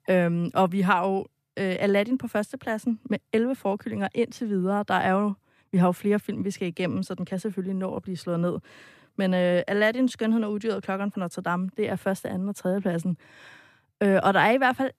og vi har jo øh, Aladdin på førstepladsen med 11 forkyllinger indtil videre. Der er jo, vi har jo flere film, vi skal igennem, så den kan selvfølgelig nå at blive slået ned. Men øh, Aladdin, Skønheden og Udyret, Klokken fra Notre Dame, det er første, anden og tredjepladsen. Uh, og der er i hvert fald